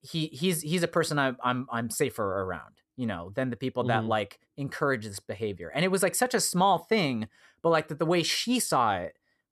he's he's a person I, i'm i'm safer around you know than the people that mm-hmm. like encourage this behavior and it was like such a small thing but like that the way she saw it